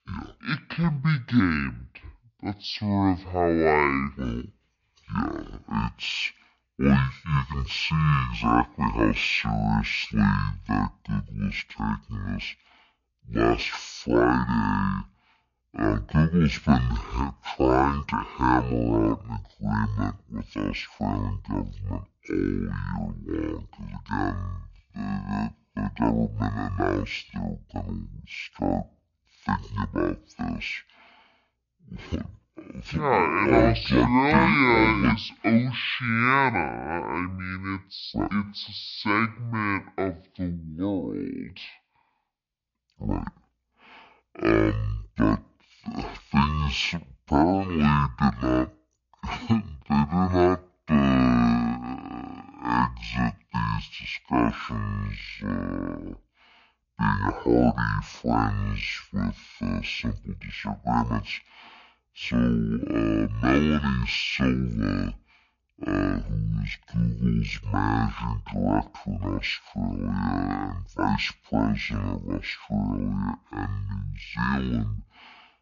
Yeah. it can be gamed. That's sort of how I. Well, yeah, it's well. You, you can see exactly how seriously that Google is taking this. Last Friday, uh, Google's been ha- trying to hammer out an agreement with Australian government all year long because again, the, the government announced they were going to start thinking about this. Yeah, and Australia like, like, like, is Oceania. I mean, it's right. it's a segment of the world. Right, Um, but things apparently did not they did not uh, exit these discussions uh, being hearty friends with uh, simple disagreements. so uh, melanie silva, uh, who is google's managing director in australia and vice president of australia and new zealand,